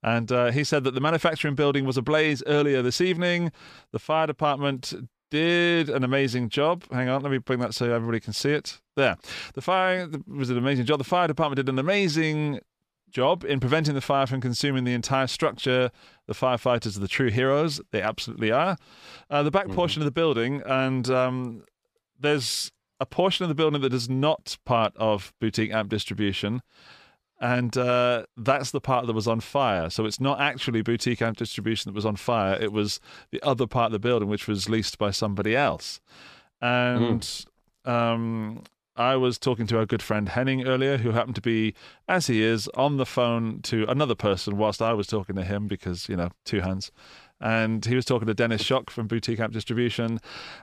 And uh, he said that the manufacturing building was ablaze earlier this evening. The fire department did an amazing job. Hang on, let me bring that so everybody can see it. There. The fire the, was it an amazing job. The fire department did an amazing Job in preventing the fire from consuming the entire structure. The firefighters are the true heroes. They absolutely are. Uh, the back mm-hmm. portion of the building, and um, there's a portion of the building that is not part of boutique amp distribution, and uh, that's the part that was on fire. So it's not actually boutique amp distribution that was on fire. It was the other part of the building, which was leased by somebody else. And. Mm. Um, I was talking to our good friend Henning earlier, who happened to be, as he is, on the phone to another person whilst I was talking to him because you know two hands, and he was talking to Dennis shock from Boutique App Distribution,